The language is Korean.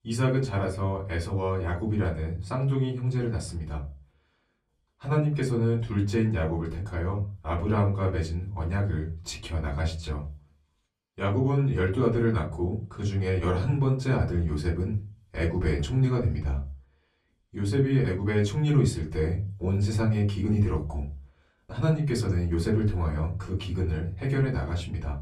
이삭은 자라서 에서와 야곱이라는 쌍둥이 형제를 낳습니다. 하나님께서는 둘째인 야곱을 택하여 아브라함과 맺은 언약을 지켜나가시죠. 야곱은 12 아들을 낳고 그 중에 11번째 아들 요셉은 애굽의 총리가 됩니다. 요셉이 애굽의 총리로 있을 때온 세상에 기근이 들었고 하나님께서는 요셉을 통하여 그 기근을 해결해 나가십니다.